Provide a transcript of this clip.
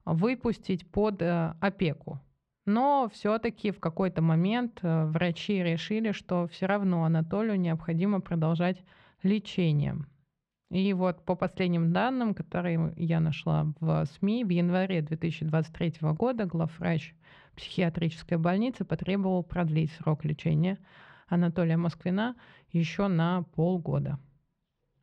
выпустить под опеку. Но все-таки в какой-то момент врачи решили, что все равно Анатолию необходимо продолжать лечение. И вот по последним данным, которые я нашла в СМИ, в январе 2023 года главврач психиатрической больницы потребовал продлить срок лечения Анатолия Москвина еще на полгода